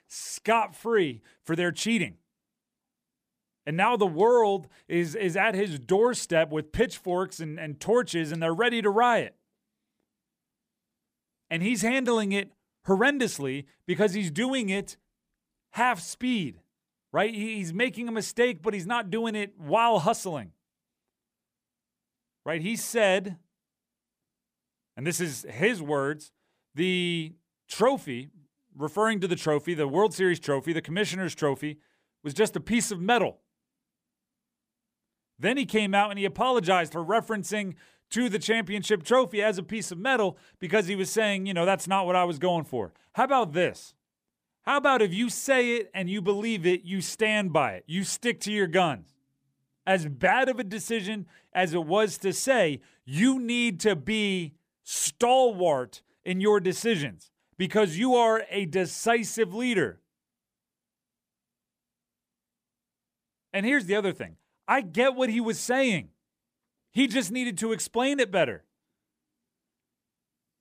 scot free for their cheating. And now the world is, is at his doorstep with pitchforks and, and torches, and they're ready to riot. And he's handling it horrendously because he's doing it half speed, right? He's making a mistake, but he's not doing it while hustling right he said and this is his words the trophy referring to the trophy the world series trophy the commissioner's trophy was just a piece of metal then he came out and he apologized for referencing to the championship trophy as a piece of metal because he was saying you know that's not what I was going for how about this how about if you say it and you believe it you stand by it you stick to your guns as bad of a decision as it was to say, you need to be stalwart in your decisions because you are a decisive leader. And here's the other thing I get what he was saying, he just needed to explain it better.